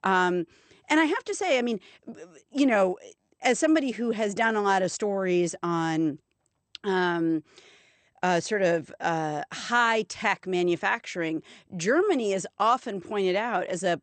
and I have to say, I mean, you know, as somebody who has done a lot of stories on. Um, uh, sort of uh, high tech manufacturing. Germany is often pointed out as a